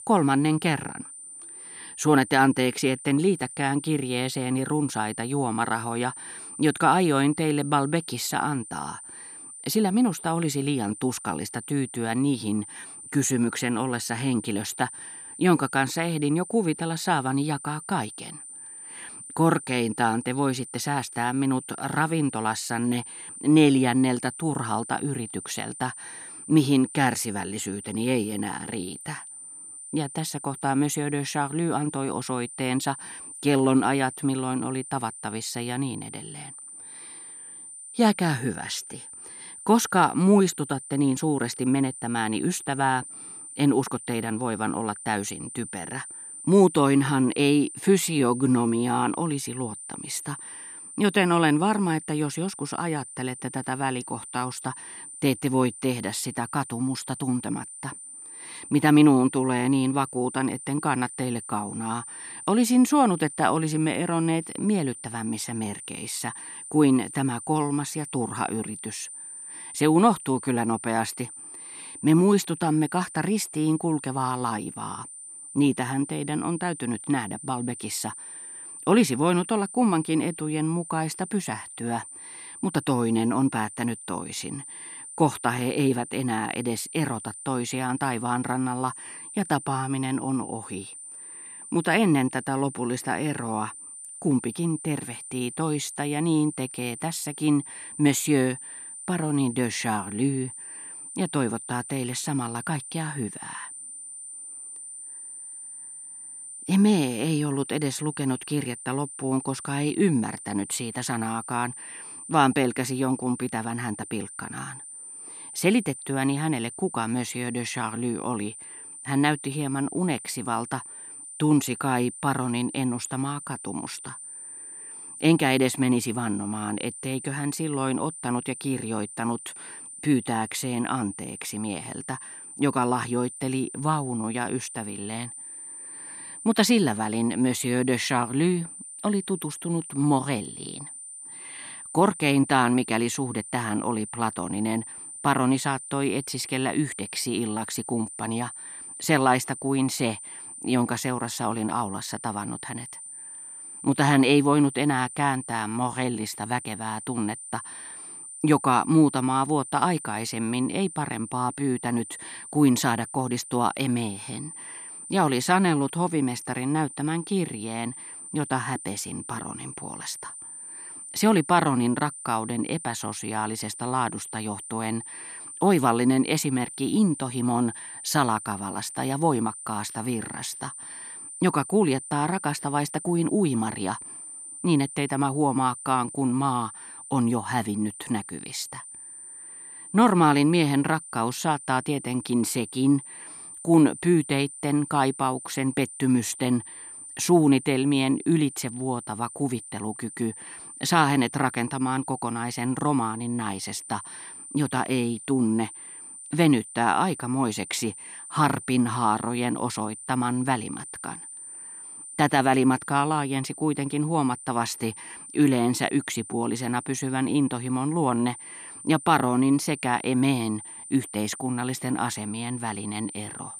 kolmannen kerran. Suonette anteeksi, etten liitäkään kirjeeseeni runsaita juomarahoja, jotka ajoin teille Balbekissa antaa. Sillä minusta olisi liian tuskallista tyytyä niihin kysymyksen ollessa henkilöstä, jonka kanssa ehdin jo kuvitella saavani jakaa kaiken. Korkeintaan te voisitte säästää minut ravintolassanne neljänneltä turhalta yritykseltä, mihin kärsivällisyyteni ei enää riitä. Ja tässä kohtaa Monsieur de Charlie antoi osoitteensa kellon ajat, milloin oli tavattavissa ja niin edelleen. Jääkää hyvästi. Koska muistutatte niin suuresti menettämääni ystävää, en usko teidän voivan olla täysin typerä. Muutoinhan ei fysiognomiaan olisi luottamista. Joten olen varma, että jos joskus ajattelette tätä välikohtausta, te ette voi tehdä sitä katumusta tuntematta. Mitä minuun tulee, niin vakuutan, etten kannat teille kaunaa. Olisin suonut, että olisimme eronneet miellyttävämmissä merkeissä kuin tämä kolmas ja turha yritys. Se unohtuu kyllä nopeasti. Me muistutamme kahta ristiin kulkevaa laivaa. Niitähän teidän on täytynyt nähdä Balbekissa. Olisi voinut olla kummankin etujen mukaista pysähtyä, mutta toinen on päättänyt toisin. Kohta he eivät enää edes erota toisiaan taivaan rannalla ja tapaaminen on ohi. Mutta ennen tätä lopullista eroa kumpikin tervehtii toista ja niin tekee tässäkin Monsieur Baronin de Charlie ja toivottaa teille samalla kaikkea hyvää. Emme ei ollut edes lukenut kirjettä loppuun, koska ei ymmärtänyt siitä sanaakaan, vaan pelkäsi jonkun pitävän häntä pilkkanaan. Selitettyäni hänelle, kuka Monsieur de Charlie oli, hän näytti hieman uneksivalta, tunsi kai paronin ennustamaa katumusta. Enkä edes menisi vannomaan, etteikö hän silloin ottanut ja kirjoittanut pyytääkseen anteeksi mieheltä, joka lahjoitteli vaunuja ystävilleen. Mutta sillä välin Monsieur de Charlie oli tutustunut Morelliin. Korkeintaan, mikäli suhde tähän oli platoninen, Paroni saattoi etsiskellä yhdeksi illaksi kumppania, sellaista kuin se, jonka seurassa olin aulassa tavannut hänet. Mutta hän ei voinut enää kääntää morellista väkevää tunnetta, joka muutamaa vuotta aikaisemmin ei parempaa pyytänyt kuin saada kohdistua emehen, ja oli sanellut hovimestarin näyttämään kirjeen, jota häpesin paronin puolesta. Se oli paronin rakkauden epäsosiaalisesta laadusta johtuen oivallinen esimerkki intohimon salakavalasta ja voimakkaasta virrasta, joka kuljettaa rakastavaista kuin uimaria niin ettei tämä huomaakaan, kun maa on jo hävinnyt näkyvistä. Normaalin miehen rakkaus saattaa tietenkin sekin, kun pyyteitten, kaipauksen, pettymysten, Suunnitelmien ylitse vuotava kuvittelukyky saa hänet rakentamaan kokonaisen romaanin naisesta, jota ei tunne, venyttää aikamoiseksi harpinhaarojen osoittaman välimatkan. Tätä välimatkaa laajensi kuitenkin huomattavasti yleensä yksipuolisena pysyvän intohimon luonne ja paronin sekä emeen yhteiskunnallisten asemien välinen ero.